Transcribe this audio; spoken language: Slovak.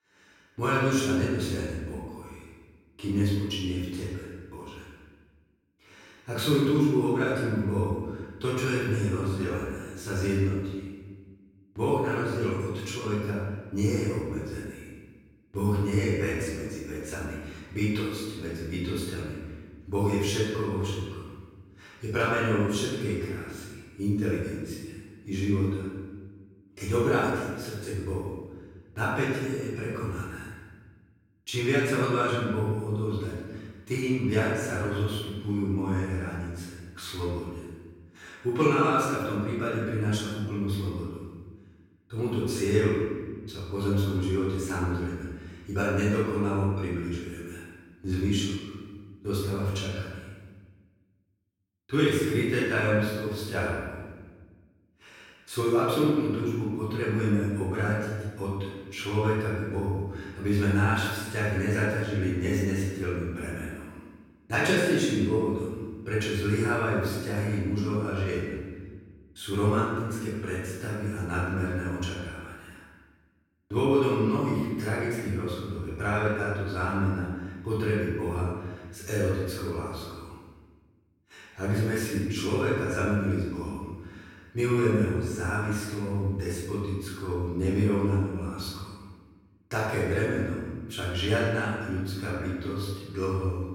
Moja duša nedosiahne pokoj, kým nespočinie v tebe, Bože. Ak svoju túžbu obrátim k Bohu, to, čo je v nej rozdelené, sa zjednotí. Boh na rozdiel od človeka nie je obmedzený. Boh nie je vec medzi vecami, bytosť medzi bytosťami. Boh je všetko vo všetkom. Je prameňou všetkej krásy, inteligencie i života. Keď obrátim srdce k Bohu, napätie je prekonané. Čím viac sa odvážim Bohu odovzdať, tým viac sa rozostupujú moje hranice k slobode. Úplná láska v tom prípade prináša úplnú slobodu. Tomuto cieľu sa v pozemskom živote samozrejme iba nedokonalo približujeme. Zvyšok zostáva v čakaní. Tu je skryté tajomstvo vzťahov. Svoju absolútnu túžbu potrebujeme obrátiť od človeka k Bohu, aby sme náš vzťah nezaťažili neznesiteľným bremenom. Najčastejším dôvodom, prečo zlyhávajú vzťahy mužov a žien, sú romantické predstavy a nadmerné očakávania. Dôvodom mnohých tragických rozchodov je práve táto zámena potreby Boha s erotickou láskou. Ak sme si človeka zamenili s Bohom, milujeme ho závislou, despotickou, nevyrovnanou láskou. Také bremeno však žiadna ľudská bytosť dlho